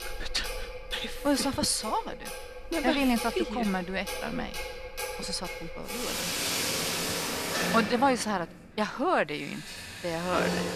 och sa, vad sa du? Jag vill inte att du kommer, du äcklar mig. Och så satt hon på luren. Och det var ju så här att jag hörde ju inte det jag hörde.